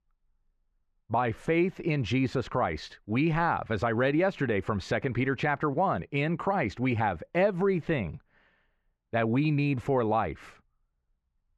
by faith in jesus christ we have as i read yesterday from second peter chapter 1 in christ we have everything that we need for life